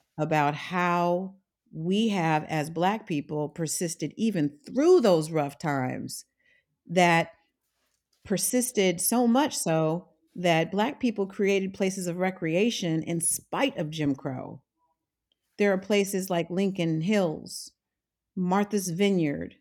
about how we have, as Black people, persisted even through those rough times that persisted so much so that Black people created places of recreation in spite of Jim Crow. There are places like Lincoln Hills, Martha's Vineyard,